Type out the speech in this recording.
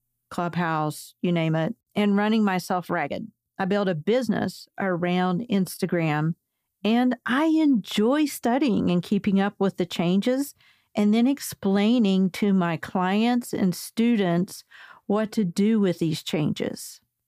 Clubhouse, you name it, and running myself ragged. I build a business around Instagram and I enjoy studying and keeping up with the changes and then explaining to my clients and students what to do with these changes.